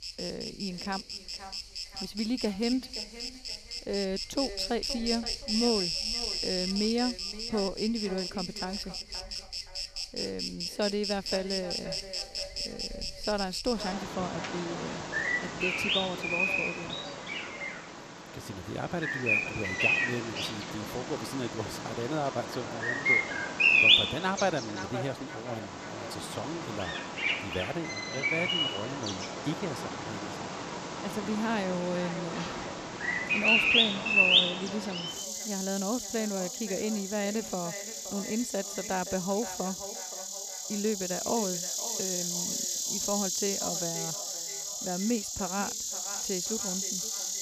øh, i en kamp. Hvis vi lige kan hente øh, to, tre, fire mål øh, mere på individuel kompetence, øh, så er det i hvert fald øh, øh, så er der en stor chance for at vi øh, at det tipper over til vores fordel. Christina, det arbejde, du er, du er i gang med, man kan sige, det foregår vi sådan at du også har et andet arbejde, som vi var inde på. Hvordan arbejder man med det her sådan over, en, over en sæson eller i hverdagen? Hvad, hvad er din rolle, når I ikke er sammen, havde sagt? Altså, vi har jo en, en årsplan, hvor vi ligesom, jeg har lavet en årsplan, hvor jeg kigger ind i, hvad er det for nogle indsatser, der er behov for i løbet af året, øh, i forhold til at være, være mest parat, til slutrunden,